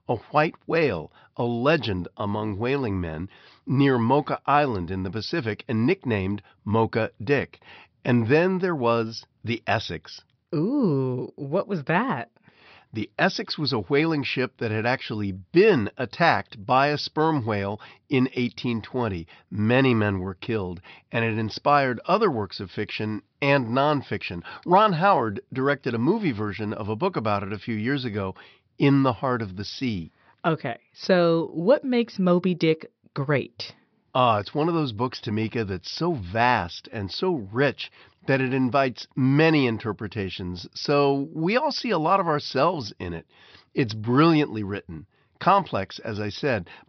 a white whale, a legend among whaling men, near Mocha Island in the Pacific and nicknamed Mocha Dick. And then there was the Essex. Ooh, what was that? The Essex was a whaling ship that had actually been attacked by a sperm whale in 1820. Many men were killed, and it inspired other works of fiction and nonfiction. Ron Howard directed a movie version of a book about it a few years ago, In the Heart of the Sea. Okay, so what makes Moby Dick great? Ah, uh, it's one of those books, Tamika, that's so vast and so rich that it invites many interpretations. So we all see a lot of ourselves in it. It's brilliantly written, complex, as I said,